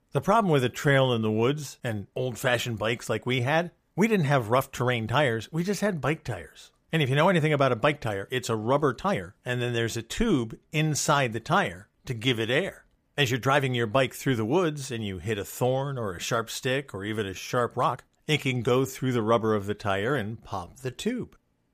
The problem with a trail in the woods and old fashioned bikes like we had, we didn't have rough terrain tires, we just had bike tires. And if you know anything about a bike tire, it's a rubber tire, and then there's a tube inside the tire to give it air. As you're driving your bike through the woods and you hit a thorn or a sharp stick or even a sharp rock, it can go through the rubber of the tire and pop the tube.